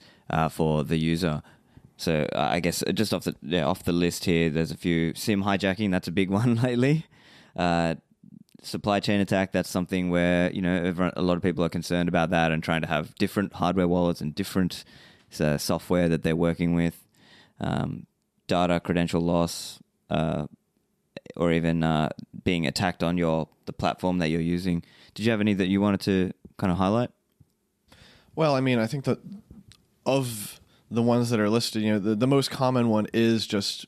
uh, for the user so uh, i guess just off the yeah, off the list here there's a few sim hijacking that's a big one lately uh supply chain attack that's something where you know a lot of people are concerned about that and trying to have different hardware wallets and different uh, software that they're working with um, data credential loss uh, or even uh, being attacked on your the platform that you're using did you have any that you wanted to kind of highlight well i mean i think that of the ones that are listed you know the, the most common one is just